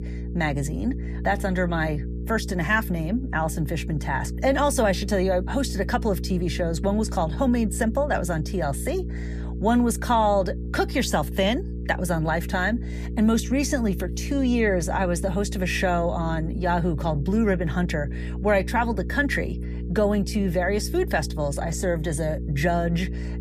magazine. That's under my first and a half name, Allison Fishman Task. And also I should tell you, I hosted a couple of TV shows. One was called Homemade Simple. That was on TLC. One was called Cook Yourself Thin. That was on Lifetime. And most recently, for two years, I was the host of a show on Yahoo called Blue Ribbon Hunter, where I traveled the country going to various food festivals. I served as a judge